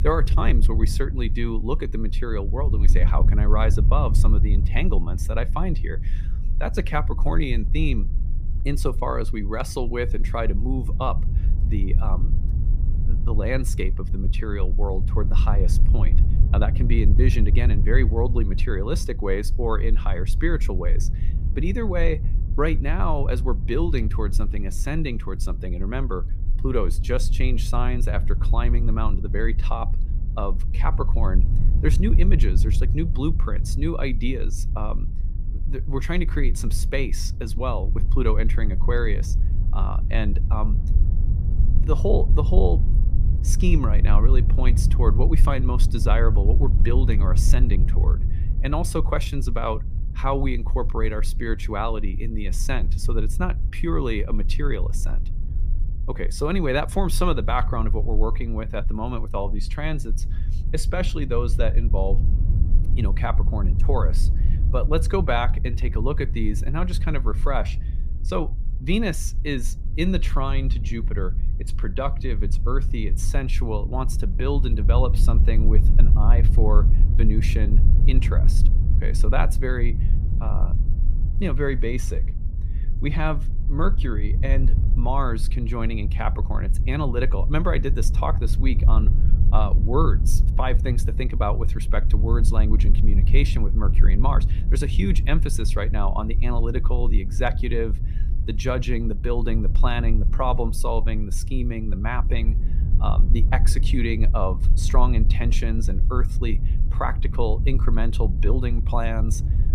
there are times where we certainly do look at the material world and we say, "How can I rise above some of the entanglements that I find here?" That's a Capricornian theme, insofar as we wrestle with and try to move up the um, the, the landscape of the material world toward the highest point. Now that can be envisioned again in very worldly, materialistic ways or in higher spiritual ways, but either way. Right now, as we're building towards something, ascending towards something, and remember, Pluto has just changed signs after climbing the mountain to the very top of Capricorn. There's new images. There's like new blueprints, new ideas. Um, th- we're trying to create some space as well with Pluto entering Aquarius, uh, and um, the whole the whole scheme right now really points toward what we find most desirable, what we're building or ascending toward, and also questions about how we incorporate our spirituality in the ascent so that it's not purely a material ascent okay so anyway that forms some of the background of what we're working with at the moment with all of these transits especially those that involve you know capricorn and taurus but let's go back and take a look at these and i'll just kind of refresh so venus is in the trine to jupiter it's productive it's earthy it's sensual it wants to build and develop something with an eye for venusian interest Okay, so that's very, uh, you know, very basic. We have Mercury and Mars conjoining in Capricorn. It's analytical. Remember, I did this talk this week on uh, words: five things to think about with respect to words, language, and communication with Mercury and Mars. There's a huge emphasis right now on the analytical, the executive, the judging, the building, the planning, the problem solving, the scheming, the mapping. Um, the executing of strong intentions and earthly practical incremental building plans